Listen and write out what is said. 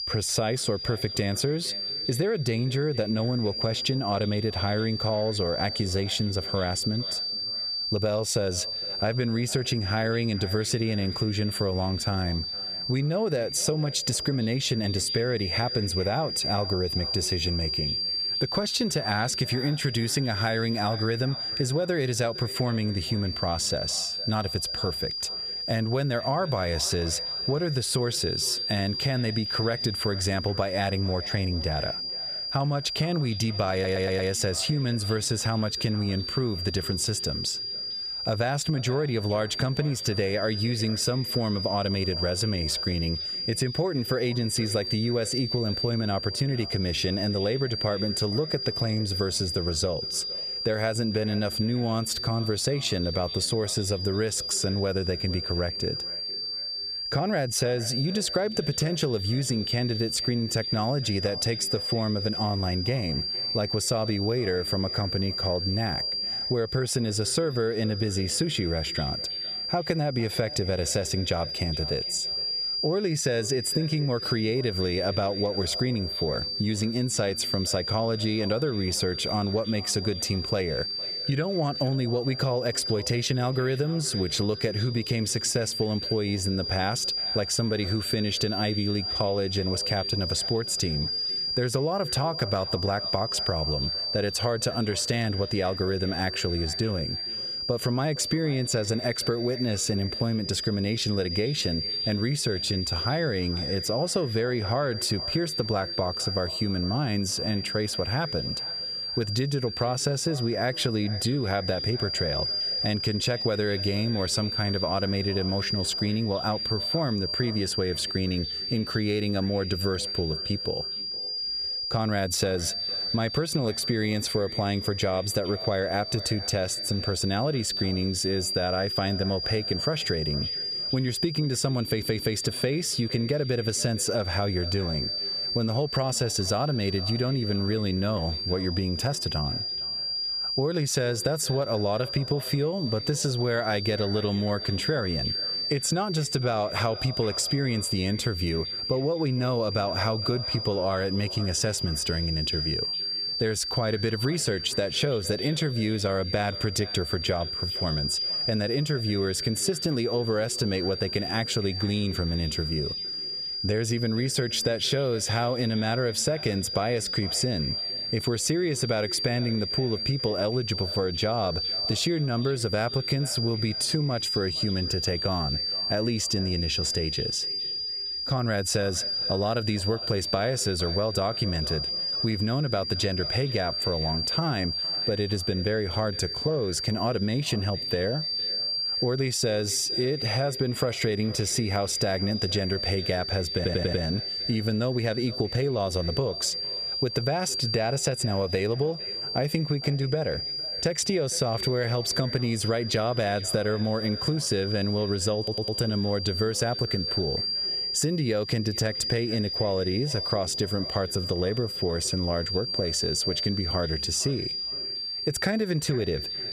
precise or perfect answers. Is there a danger that no one will question automated hiring calls or accusations of harassment? labelle says i've been researching hiring and diversity and inclusion for a long time we know that so much discrimination and disparity happens without algorithmic decision making the question to ask if you're introducing a hiring algorithm is whether it is outperforming the human process not if it's perfect and when there are biases what are the sources and can they be corrected for example by adding more training data how much can we debias as humans versus how much can we improve the different systems a vast majority of large companies today are using some form of automated resume screening. It's important for agencies like the U.S. Equal Employment Opportunity Commission and the Labor Department to look at the claims versus the results. There hasn't been enough nuanced conversation about the sources of the risks and whether they can be corrected. Conrad says You described the potential of using candidate screening technology that takes the form of an online game, like Wasabi Waiter from a company called NAC. Where a person is a server in a busy sushi restaurant. How can that be effective at assessing job candidates? Orly says it's thinking more creatively about what we're screening for, using insights from psychology and other research on what makes a good team player. You don't want only what we call exploitation algorithms, which look at who became successful employees in the past, like somebody who finished an Ivy League college and was captain of a sports team. There's a lot of talk about the black box problem, that it's hard to understand what the algorithm actually is doing. But from my experience as an expert witness in employment discrimination litigation and research into hiring, it's also very hard to pierce the black box of our human minds and trace what happened. With digital processes, we actually do have that paper trail and can check whether a game or some kind of automated emotional screening will outperform the previous way of screening in creating a more diverse pool of people. Conrad says, "My personal experience for applying for jobs that require aptitude tests and personality screenings is that I find them opaque and frustrating. When you're speaking to someone face to face, you can get a bit of a sense of how you're doing. When the whole process is automated, you don't even really know what you're being tested on." Orley says, "That's what a lot of people feel, but this is where I get a little more contrarian." It's not just about how people experience the interview, but what we know about how good people are at making assessments during an interview. There's quite a bit of research that shows that interviews are a bad predictor for job performance, and that interviewers consistently overestimate what they can actually glean from an interview. There's even research that shows how, in a matter of seconds, bias creeps in. If we're serious about expanding the pool of people eligible for a job, the sheer numbers of applicants will be too much for a human to take on, at least in the initial stages. Conrad says, A lot of these workplace biases are well documented. We've known about the gender pay gap for a long time, but it has been very hard to close. Can automation help there? Orly says, It has been frustrating to see how stagnant the gender pay gap has been, even though we have equal pay laws on the books. With the vast datasets now available, I think we can do better. Textio software helps companies write job ads that are more inclusive and will result in a more diverse applicant pool. Sendio can detect pay inequalities across different parts of the labor force in large workplaces, which can be harder to see. It's kind of intuitive.